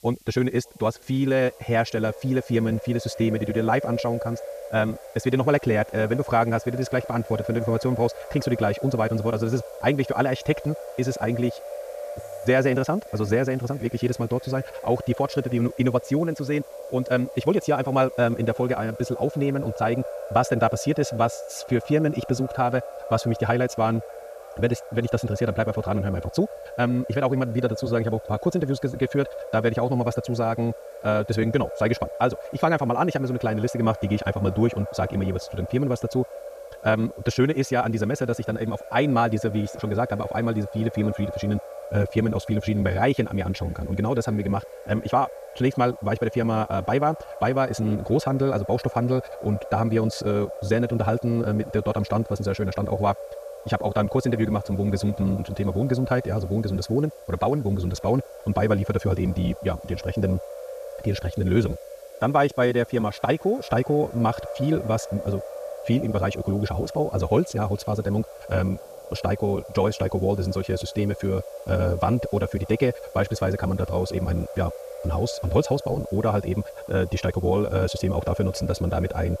Und das Schöne ist, du hast viele Hersteller, viele Firmen, viele Systeme, die du dir live anschauen kannst. Ähm, es wird dir nochmal erklärt, wenn du Fragen hast, wird dir das gleich beantwortet, wenn du Informationen brauchst, kriegst du die gleich und so weiter und so fort. Also das ist eigentlich für alle Architekten, ist es eigentlich sehr, sehr interessant. Also sehr, sehr interessant, wirklich jedes Mal dort zu sein, auch die Fortschritte, die Innovationen zu sehen. Und ich wollte jetzt hier einfach mal in der Folge ein bisschen aufnehmen und zeigen, was denn da passiert ist, was für Firmen ich besucht habe, was für mich die Highlights waren. Wenn dich, wenn dich das interessiert, dann bleib einfach dran und hör mir einfach zu. Ähm, ich werde auch immer wieder dazu sagen, ich habe auch ein paar Kurzinterviews ge- geführt, da werde ich auch nochmal was dazu sagen. Äh, deswegen genau, sei gespannt. Also, ich fange einfach mal an, ich habe mir so eine kleine Liste gemacht, die gehe ich einfach mal durch und sage immer jeweils zu den Firmen was dazu. Ähm, das Schöne ist ja an dieser Messe, dass ich dann eben auf einmal diese, wie ich schon gesagt habe, auf einmal diese viele Firmen, viele, viele verschiedene... Firmen aus vielen verschiedenen Bereichen an mir anschauen kann. Und genau das haben wir gemacht. Ich war zunächst mal war ich bei der Firma bei war ist ein Großhandel, also Baustoffhandel und da haben wir uns sehr nett unterhalten mit dort am Stand, was ein sehr schöner Stand auch war. Ich habe auch da ein Kurzinterview gemacht zum Wohngesunden, zum Thema Wohngesundheit, ja, also Wohngesundes Wohnen oder Bauen, Wohngesundes Bauen. Und war liefert dafür halt eben die, ja, die entsprechenden die entsprechenden Lösungen. Dann war ich bei der Firma Steiko. Steiko macht viel, was also viel im Bereich ökologischer Hausbau, also Holz, ja Holzfaserdämmung. Ähm, Steiko Joyce, Steiko Wall, das sind solche Systeme für äh, Wand oder für die Decke. Beispielsweise kann man daraus eben ein, ja, ein Haus, ein Holzhaus bauen oder halt eben äh, die Steiko Wall-Systeme äh, auch dafür nutzen, dass man damit ein